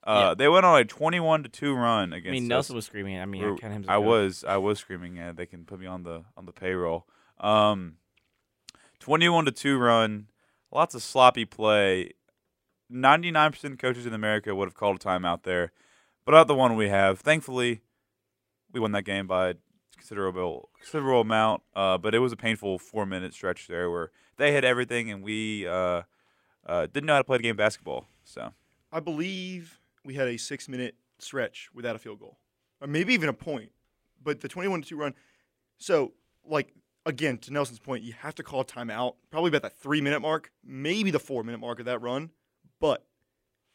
yeah. They went on a twenty-one to two run against. I mean, Nelson us. was screaming. I mean, we're, I, I was know. I was screaming. Yeah, they can put me on the on the payroll. Twenty-one to two run, lots of sloppy play. Ninety-nine percent of coaches in America would have called a timeout there, but not the one we have. Thankfully. We won that game by considerable considerable amount, uh, but it was a painful four minute stretch there where they had everything and we uh, uh, didn't know how to play the game of basketball. So I believe we had a six minute stretch without a field goal, or maybe even a point. But the twenty one to two run, so like again to Nelson's point, you have to call a timeout probably about that three minute mark, maybe the four minute mark of that run. But